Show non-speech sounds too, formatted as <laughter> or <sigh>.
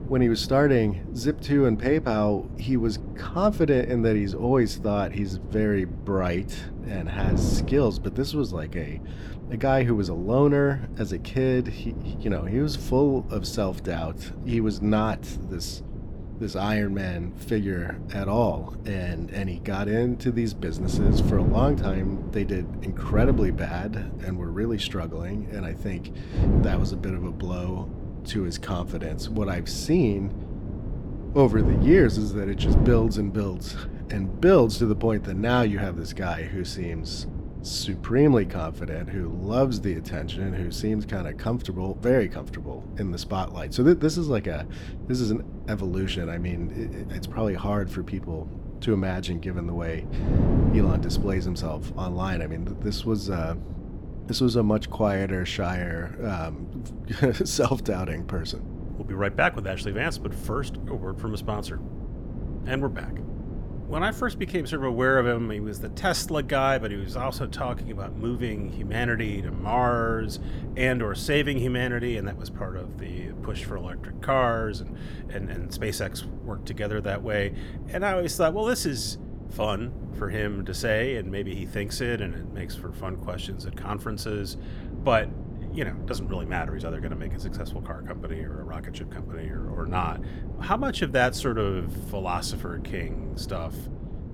when he was starting zip2 and paypal he was confident in that he's always thought he's very bright and has skills but this was like a a guy who was a loner as a kid he, he you know he was full of self-doubt he was not this this iron man figure at all and and he got into these businesses for a long time they did incredibly bad and were really struggling and i think that was a bit of a blow to his confidence, what I've seen over the years is that it just builds and builds and builds to the point that now you have this guy who seems supremely confident, who loves the attention, who seems kind of comfortable very comfortable in the spotlight. So, th- this is like a this is an evolution. I mean, it, it's probably hard for people to imagine given the way Elon displays himself online. I mean, th- this was uh this was a much quieter shyer um, <laughs> self-doubting person. we'll be right back with ashley vance but first a word from a sponsor and we're back when i first became sort of aware of him he was the tesla guy but he was also talking about moving humanity to mars and or saving humanity and that was part of the push for electric cars and, and, and spacex worked together that way and i always thought well this is fun. For him to say, and maybe he thinks it, and it makes for fun questions at conferences. But you know, it doesn't really matter. He's either going to make a successful car company or a rocket ship company, or, or not. How much of that sort of philosopher king stuff?